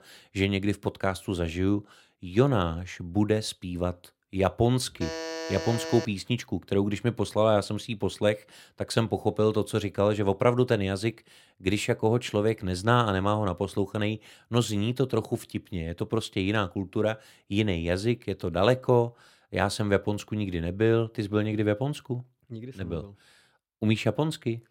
že někdy v podcastu zažiju, Jonáš bude zpívat japonsky. Japonskou písničku, kterou když mi poslala, já jsem si ji poslech, tak jsem pochopil to, co říkal, že opravdu ten jazyk, když jakoho člověk nezná a nemá ho naposlouchaný, no zní to trochu vtipně. Je to prostě jiná kultura, jiný jazyk, je to daleko. Já jsem v Japonsku nikdy nebyl. Ty jsi byl někdy v Japonsku? Nikdy jsem nebyl. nebyl. Umíš japonsky?